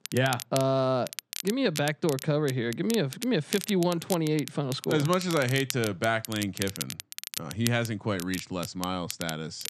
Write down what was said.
Yeah. Uh, Give me a backdoor cover here. Give me a give me a 51-28 final score. As much as I hate to back Lane Kiffin, uh, he hasn't quite reached less mile status,